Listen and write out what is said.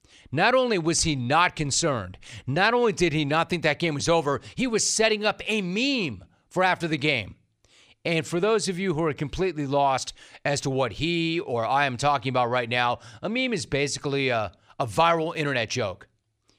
Not only was he not concerned, not only did he not think that game was over, he was setting up a meme for after the game. And for those of you who are completely lost as to what he or I am talking about right now, a meme is basically a, a viral internet joke.